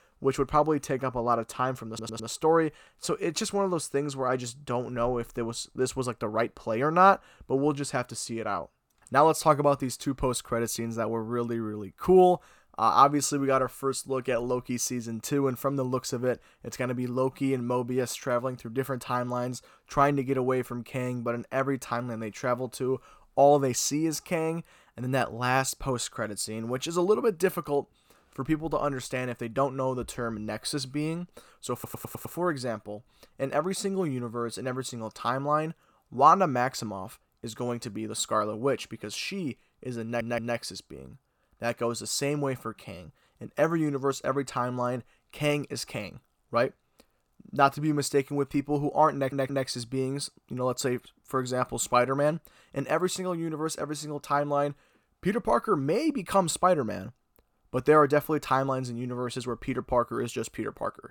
which would probably take up a lot of time from the story. So it's just one of those things where I just don't know if there was this was like the right play or not. But we'll just have to see it out. Now let's talk about these two post-credit scenes that were really, really cool. Uh, obviously we got our first look at Loki season two, and from the looks of it, it's gonna be Loki and Mobius traveling through different timelines, trying to get away from Kang, but in every timeline they travel to, all they see is Kang, and then that last post-credit scene, which is a little bit difficult for people to understand if they don't know the term Nexus being. So for example, in every single universe, in every single timeline, Wanda Maximoff is going to be the Scarlet Witch because she is a Nexus being. That goes the same way for Kang. In every universe, every timeline, Kang is Kang, right? Not to be mistaken with people who aren't Nexus beings. You know, let's say, for example, Spider Man. In every single universe, every single timeline, Peter Parker may become Spider Man, but there are definitely timelines and universes where Peter Parker is just Peter Parker.